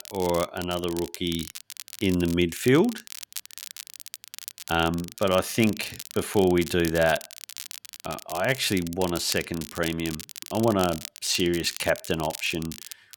or another rookie in the midfield. Um, but I think before we do that, I actually want a second premium. I want a serious captain option.